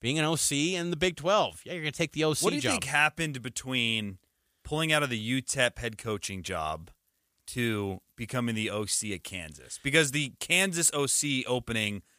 being an OC in the Big 12. Yeah, you're going to take the OC job. What do you job. Think happened between pulling out of the UTEP head coaching job to. Becoming the OC at Kansas because the Kansas OC opening